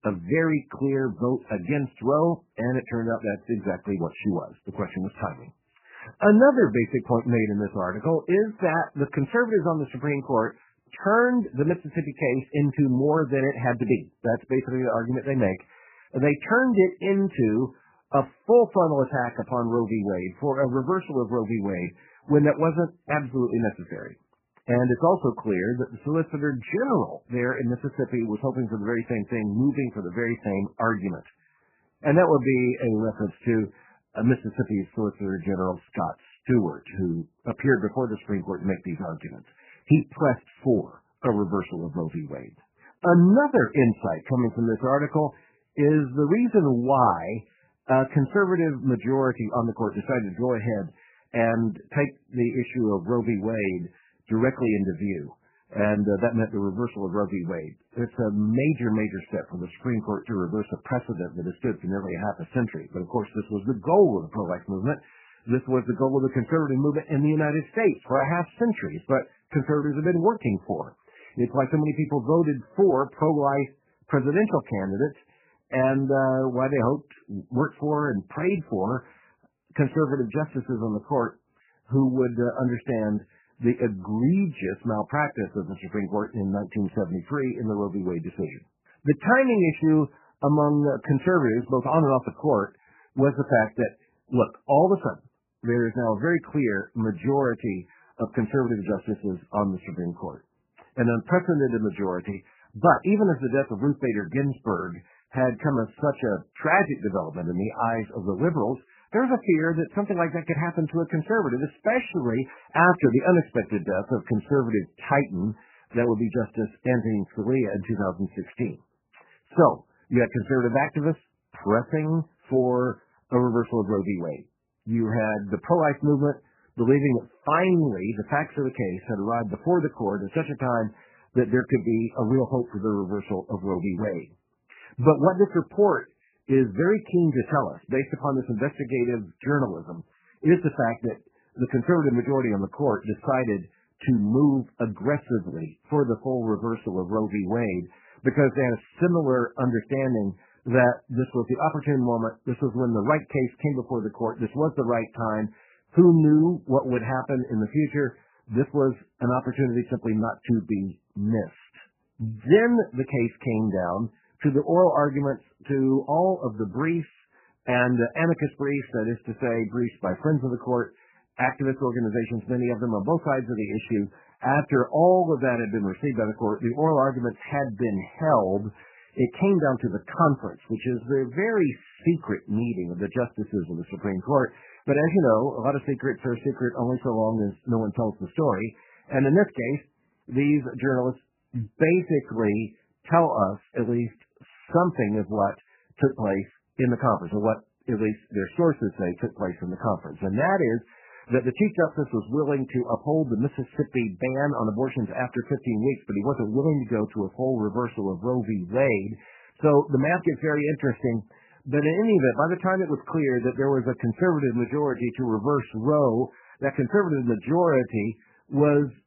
a very clear vote against Roe, and it turned out that's exactly what she was. The question was timing. Another basic point made in this article is that the conservatives on the Supreme Court. Turned the Mississippi case into more than it had to be. That's basically the argument they make. They turned it into a full frontal attack upon Roe v. Wade for a reversal of Roe v. Wade when that wasn't absolutely necessary. And it's also clear that the Solicitor General there in Mississippi was hoping for the very same thing, moving for the very same argument. And that would be a reference to. Mississippi's Solicitor General Scott Stewart, who appeared before the Supreme Court to make these arguments. He pressed for a reversal of Roe v. Wade. Another insight coming from this article is the reason why a conservative majority on the court decided to go ahead and take the issue of Roe v. Wade directly into view. And uh, that meant the reversal of Roe v. Wade. It's a major major step for the Supreme Court to reverse a precedent that has stood for nearly a half a century. But of course, this was the goal of the pro-life movement. This was the goal of the conservative movement in the United States for a half centuries, but conservatives have been working for. It's why so many people voted for pro-life presidential candidates and uh, why they hoped worked for and prayed for conservative justices on the court who would uh, understand. The egregious malpractice of the Supreme Court in 1973 in the Roe v. Wade decision. The timing issue among conservatives, both on and off the court, was the fact that, look, all of a sudden, there is now a very clear majority of conservative justices on the Supreme Court, an unprecedented majority. But even as the death of Ruth Bader Ginsburg had come as such a tragic development in the eyes of the liberals, there was a fear that something like that could happen to a conservative, especially after the unexpected death of conservative titan that would be Justice Antonin Scalia in 2016. So you had conservative activists pressing for a reversal of Roe v. Wade. You had the pro life movement believing that finally the facts of the case had arrived before the court at such a time. That there could be a real hope for the reversal of Roe v. Wade. But what this report is very keen to tell us, based upon this investigative journalism, is the fact that the conservative majority on the court decided to move aggressively for the full reversal of Roe v. Wade because they had a similar understanding that this was the opportune moment. This was when the right case came before the court. This was the right time. Who knew what would happen in the future? This was an opportunity simply not to be missed. Then the case came down to the oral arguments to all of the briefs and uh, amicus briefs, that is to say, briefs by friends of the court, activist organizations, many of them on both sides of the issue. After all of that had been received by the court, the oral arguments had been held it came down to the conference which is the very secret meeting of the justices of the supreme court but as you know a lot of secrets are secret only so long as no one tells the story and in this case these journalists basically tell us at least something of what took place in the conference or what at least their sources say, took place in the conference. And that is that the Chief Justice was willing to uphold the Mississippi ban on abortions after 15 weeks, but he wasn't willing to go to a full reversal of Roe v. Wade. So the math gets very interesting. But in any event, by the time it was clear that there was a conservative majority to reverse Roe, that conservative majority was